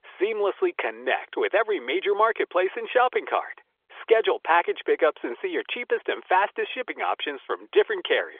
Seamlessly connect with every major marketplace and shopping cart. Schedule package pickups and see your cheapest and fastest shipping options from different